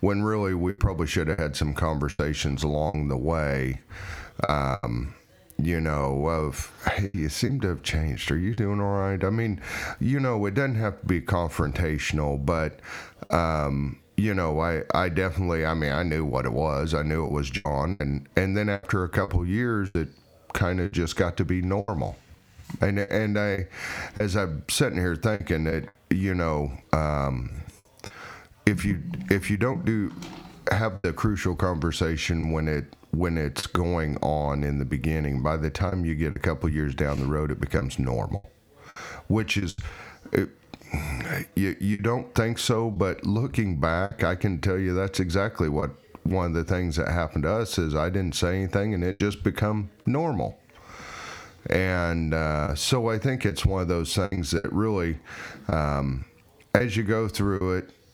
when really we probably should have had some conversations along the way, um, you know, of... Hey, you seem to have changed. Are you doing all right? I mean, you know, it doesn't have to be confrontational, but, um, you know, I, I definitely, I mean, I knew what it was. I knew it was John. And, and then after a couple of years, it kind of just got to be normal. And, and I, as I'm sitting here thinking that, you know, um, if you, if you don't do have the crucial conversation when it, when it's going on in the beginning, by the time you get a couple of years down the road, it becomes normal, which is, it, you you don't think so, but looking back, I can tell you that's exactly what one of the things that happened to us is. I didn't say anything, and it just become normal, and uh, so I think it's one of those things that really, um, as you go through it,